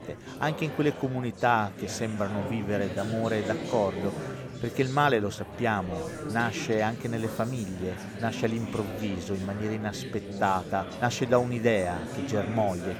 anche in quelle comunità che sembrano vivere d'amore e d'accordo. Perché il male lo sappiamo, nasce anche nelle famiglie, nasce all'improvviso, in maniera inaspettata. Nasce da un'idea che germoglia e